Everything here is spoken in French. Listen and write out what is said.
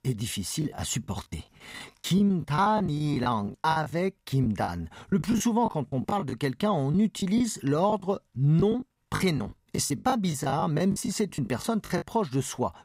est difficile à supporter. Kim Tan Yilang avec Kim Dan. Le plus souvent, quand on parle de quelqu'un, on utilise l'ordre nom-prénom. Et c'est pas bizarre, même si c'est une personne très proche de soi.